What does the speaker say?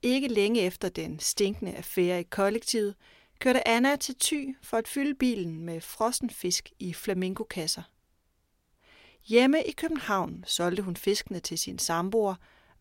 ikke længe efter den stinkende affære i kollektivet, kørte Anna til ty for at fylde bilen med frossen fisk i flamingokasser. Hjemme i København solgte hun fiskene til sin samboer